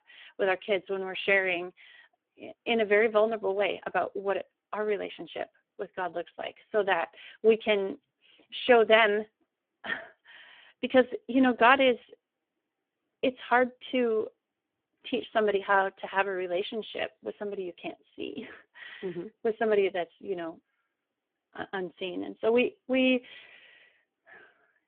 with our kids when we're sharing in a very vulnerable way about what our relationship with god looks like so that we can show them because you know god is it's hard to teach somebody how to have a relationship with somebody you can't see mm-hmm. with somebody that's, you know uh, unseen. And so we we